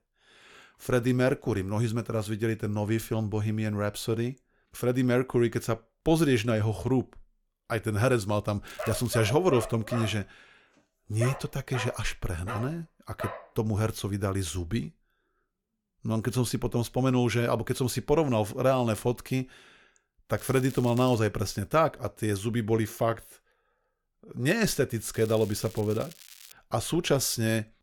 Freddie Mercury. Mnohí sme teraz videli ten nový film Bohemian Rhapsody. Freddie Mercury, keď sa pozrieš na jeho chrúb, aj ten herec mal tam, ja som si až hovoril v tom kine, že nie je to také, že až prehnané, aké tomu hercovi dali zuby. No a keď som si potom spomenul, že, alebo keď som si porovnal reálne fotky, tak Freddy to mal naozaj presne tak a tie zuby boli fakt neestetické, dalo by sa povedať a súčasne,